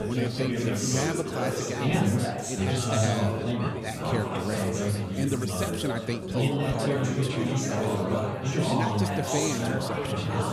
one of the things that if you have a classic album, it has to have that characteristic, and the reception I think plays a part of it, of it as well, and not just the fans' reception,